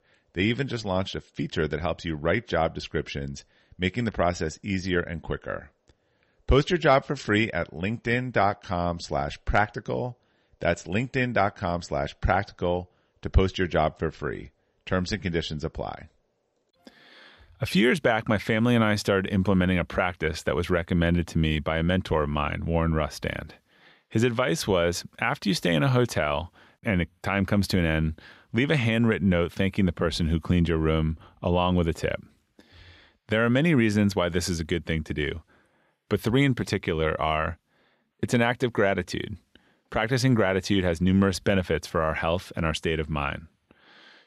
They even just launched a feature that helps you write job descriptions, making the process easier and quicker. Post your job for free at linkedin.com slash practical. That's linkedin.com slash practical to post your job for free. Terms and conditions apply. A few years back, my family and I started implementing a practice that was recommended to me by a mentor of mine, Warren Rustand. His advice was after you stay in a hotel and time comes to an end, leave a handwritten note thanking the person who cleaned your room, along with a tip. There are many reasons why this is a good thing to do, but three in particular are it's an act of gratitude. Practicing gratitude has numerous benefits for our health and our state of mind.